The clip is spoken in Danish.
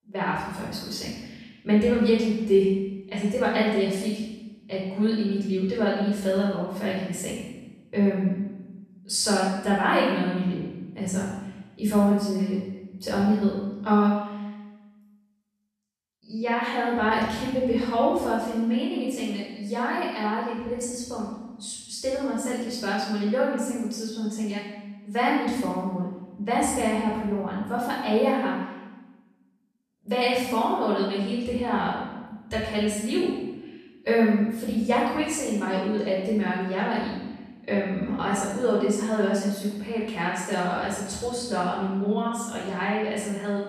hver aften, før vi skulle i seng. Men det var virkelig det. Altså det var alt det, jeg fik af Gud i mit liv. Det var lige fader hvor, før jeg gik i seng. Øh, så der var ikke noget i mit liv. Altså i forhold til, til åndelighed. Og jeg havde bare et kæmpe behov for at finde mening i tingene. Jeg er lidt på det tidspunkt stillede mig selv de spørgsmål. Jeg lå i min seng på et tidspunkt og tænkte, jeg, hvad er mit formål? Hvad skal jeg her på jorden? Hvorfor er jeg her? Hvad er formålet med hele det her, der kaldes liv? Øhm, fordi jeg kunne ikke se en vej ud af det mørke, jeg var i. Øhm, og altså, udover det, så havde jeg også en psykopat kæreste, og, og altså, trusler, og min mor og jeg altså, havde